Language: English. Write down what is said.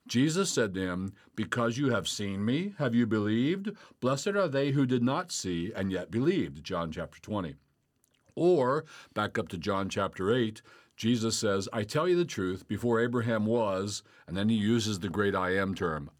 Jesus said to him, "Because you have seen me, have you believed? Blessed are they who did not see and yet believed John chapter 20 or back up to John chapter 8 Jesus says I tell you the truth before Abraham was and then he uses the great I am term